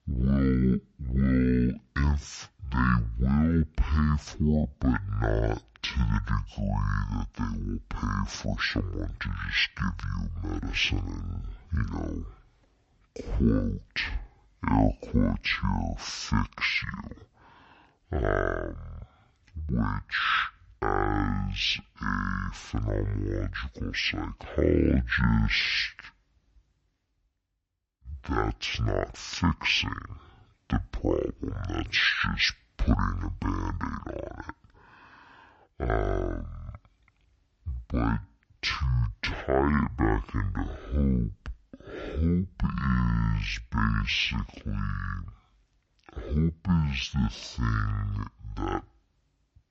will, will inf- they will pay for it, but not to the degree that they will pay for someone to just give you medicine and you know, quote air quotes here, fix you, um, which, as a phenomenological psychologist, that's not fixing the problem. That's just putting a band-aid on it. Um, but to tie it back into hope, hope is basically, hope is the thing that